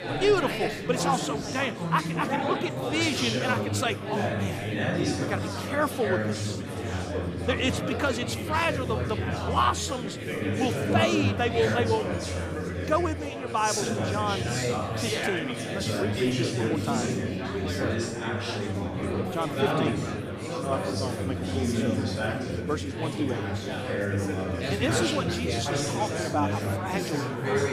beautiful, but it's also damn. I can I can look at vision and I can say, oh man, I got to be careful with this. It's because it's fragile. The, the blossoms will fade. They will they will go with me in your Bibles to John. 15, and let's reread this one more time. John 15, I know I'm gonna make them pull this up. Verses 1 through 8. And this is what Jesus is talking about, how fragile you are.